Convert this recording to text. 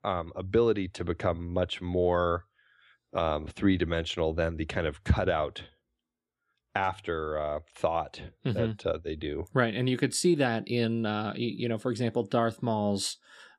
um, ability to become much more um, three dimensional than the kind of cutout after uh, thought mm-hmm. that uh, they do. Right, and you could see that in uh, you know, for example, Darth Maul's